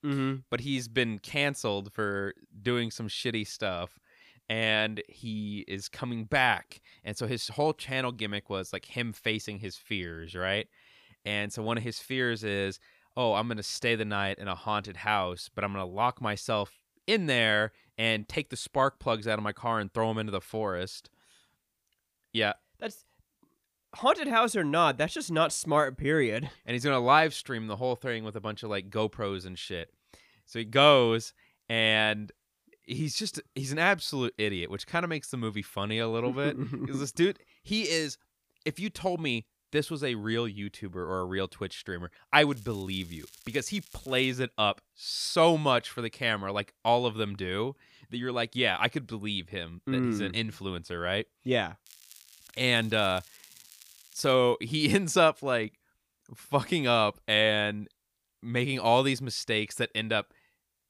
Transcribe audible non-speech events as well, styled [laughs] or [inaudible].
mm-hmm. but he's been canceled for doing some shitty stuff and he is coming back. And so his whole channel gimmick was like him facing his fears, right? And so one of his fears is, oh, I'm going to stay the night in a haunted house, but I'm going to lock myself in there and take the spark plugs out of my car and throw them into the forest. Yeah. That's. Haunted house or not, that's just not smart, period. And he's going to live stream the whole thing with a bunch of like GoPros and shit. So he goes and he's just, he's an absolute idiot, which kind of makes the movie funny a little bit. Because [laughs] this dude, he is, if you told me this was a real YouTuber or a real Twitch streamer, I would believe you. Because he plays it up so much for the camera, like all of them do, that you're like, yeah, I could believe him that mm. he's an influencer, right? Yeah. And, uh, so he ends up like fucking up and making all these mistakes that end up